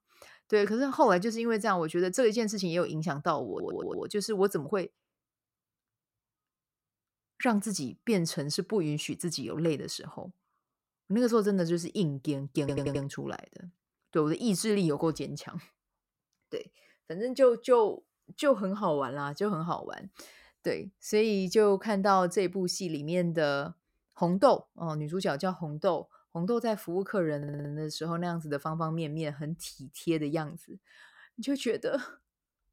？对。可是后来就是因为这样，我觉得这一件事情也有影响到我，就是我怎么会让自己变成是不允许自己有累的时候？那个时候真的就是硬干干出来的，对我的意志力有够坚强，对，反正就就就很好玩啦，就很好玩，对，所以就看到这部戏里面的红豆哦，女主角叫红豆，红豆在服务客人的时候那样子的方方面面，很体贴的样子，你就觉得